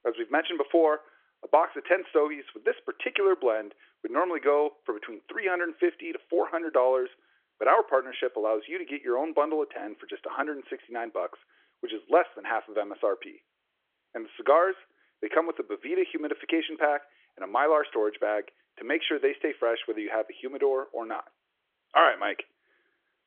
As we've mentioned before, a box of 10 stogies with this particular blend would normally go for between $350 to $400, but our partnership allows you to get your own bundle of 10 for just $169, which is less than half of MSRP. And the cigars, they come with a Boveda humidification pack and a Mylar storage bag to make sure they stay fresh whether you have a humidor or not. All right, Mike,